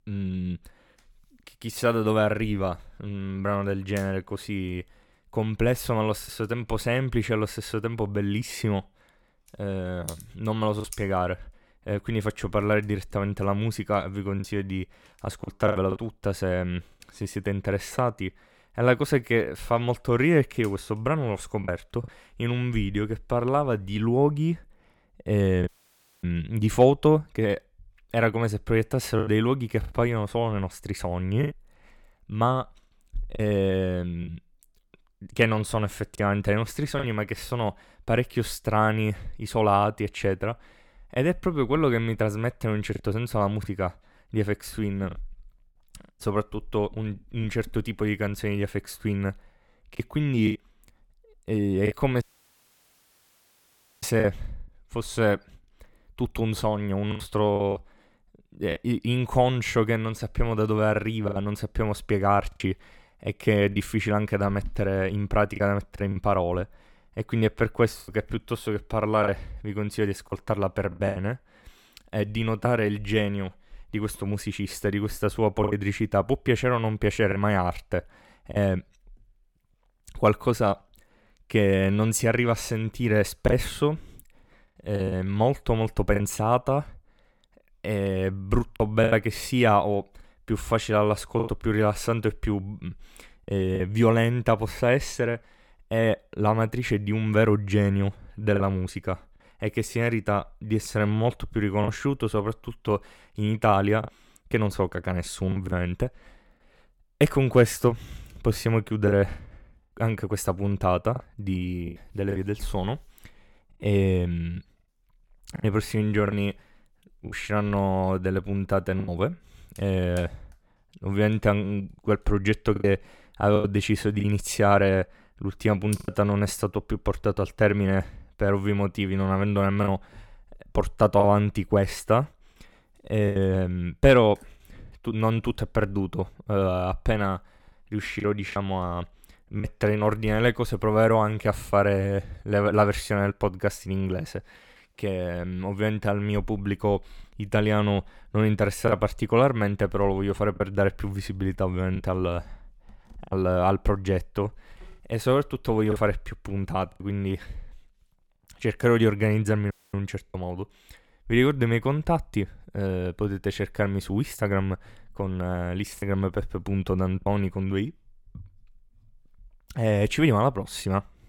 Chissà da dove arriva un brano del genere così complesso, ma allo stesso tempo semplice e allo stesso tempo bellissimo, eh, non me lo so spiegare. Eh, quindi faccio parlare direttamente la musica e vi consiglio di ascoltarvela tutta se, se siete interessati. E la cosa che fa molto rire è che io questo brano l'ho scoperto in un video che parlava di luoghi, ehm, di foto che era come se proiettassero dei luoghi che appaiono solo nei nostri sogni ma ehm, che non sono effettivamente i nostri sogni, ma che sono parecchio strani, isolati, eccetera. Ed è proprio quello che mi trasmette in un certo senso la musica di FX Twin, soprattutto un, un certo tipo di canzoni di FX Twin, che quindi eh, è come se fosse tutto un sogno, un nostro eh, inconscio che non sappiamo da dove arriva, non sappiamo spiegarci. E che è difficile anche da mettere in pratica, da mettere in parole, e quindi è per questo che piuttosto che parlare, vi consiglio di ascoltarla per bene e di notare il genio di questo musicista di questa sua poliedricità. Può piacere o non piacere, ma è arte, è qualcosa che non si arriva a sentire spesso, è molto, molto pensata, è brutto o bella che sia, o. Più facile all'ascolto, più rilassante e più eh, violenta possa essere, è la matrice di un vero genio della musica e che si merita di essere molto più riconosciuto, soprattutto in Italia, che non so caca nessuno ovviamente. E con questo possiamo chiudere anche questa puntata di Le vie del suono. E nei prossimi giorni usciranno delle puntate nuove. Eh, ovviamente quel progetto che avevo deciso di iniziare, l'ultima puntata non è stato più portato al termine per ovvi motivi, non avendo nemmeno portato avanti questa, eh, però, tu, non tutto è perduto. Eh, appena riuscirò diciamo, a mettere in ordine le cose, proverò anche a fare le, la versione del podcast in inglese. Che ovviamente al mio pubblico. Italiano non interesserà particolarmente, però lo voglio fare per dare più visibilità ovviamente al, al, al progetto. E soprattutto voglio fare più puntate, quindi cercherò di organizzarmi in un certo modo. Vi ricordo i miei contatti, eh, potete cercarmi su Instagram con eh, l'instagrampepepe.dantoni con due i. Ci vediamo alla prossima,